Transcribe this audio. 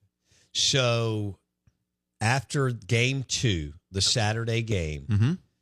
So after Game Two, the Saturday game, mm-hmm.